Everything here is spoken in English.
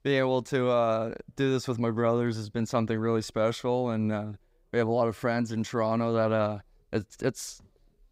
being able to uh, do this with my brothers has been something really special. And uh, we have a lot of friends in Toronto that uh, it's. it's